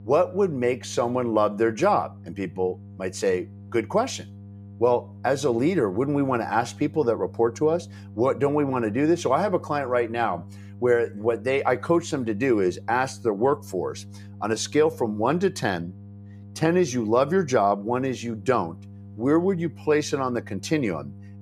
what would make someone love their job? And people might say, "Good question." Well, as a leader, wouldn't we want to ask people that report to us? What don't we want to do this? So I have a client right now where what they, I coach them to do is ask their workforce on a scale from one to 10, 10 is you love your job. One is you don't. Where would you place it on the continuum?